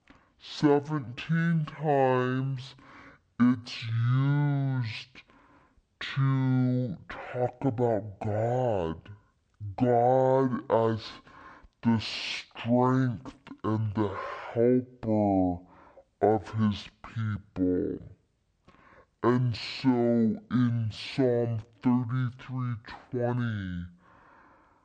17 times it's used to talk about God, God as the strength and the helper of his people. And so in Psalm